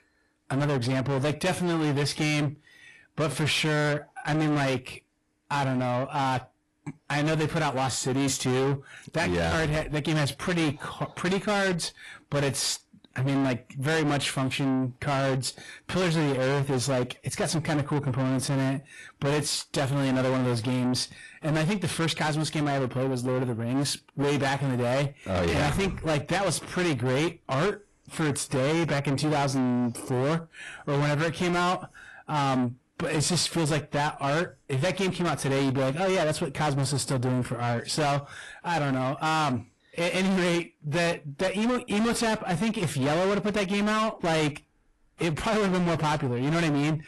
another example like definitely this game but for sure i mean like i don't know uh i know they put out lost cities too that yeah. card ha- that game has pretty ca- pretty cards but it's i mean like very much function cards pillars of the earth is like it's got some kind of cool components in it but it's definitely another one of those games. And I think the first Cosmos game I ever played was Lord of the Rings way back in the day. Oh, yeah. And I think like that was pretty great art for its day back in 2004 or whenever it came out. Um, but it just feels like that art. If that game came out today, you'd be like, oh, yeah, that's what Cosmos is still doing for art. So I don't know. Um, at any rate, that, that emo Emotap, I think if Yellow would have put that game out, like, it probably would have been more popular. You know what I mean?